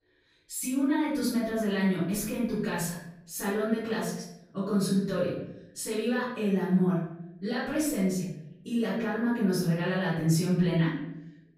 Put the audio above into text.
si una de tus metas del año es que en tu casa, Salón de clases o consultorio, se viva el amor, la presencia y la calma que nos regala la atención plena,